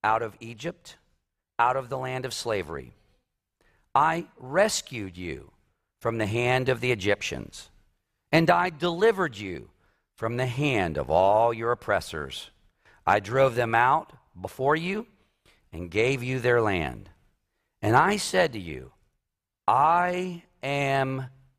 out of Egypt, out of the land of slavery. I rescued you from the hand of the Egyptians, and I delivered you. From the hand of all your oppressors, I drove them out before you and gave you their land. And I said to you, I am